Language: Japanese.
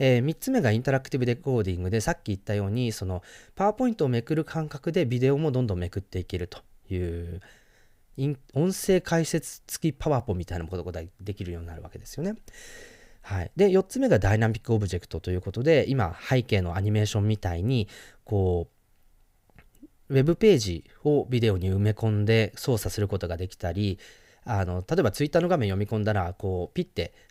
えー、3つ目がインタラクティブデコーディングでさっき言ったようにそのパワーポイントをめくる感覚でビデオもどんどんめくっていけるという音声解説付きパワーポみたいなことができるようになるわけですよね。はい。で、4つ目がダイナミックオブジェクトということで今背景のアニメーションみたいにこうウェブページをビデオに埋め込んで操作することができたり、あの例えばツイッターの画面読み込んだら、こうピッて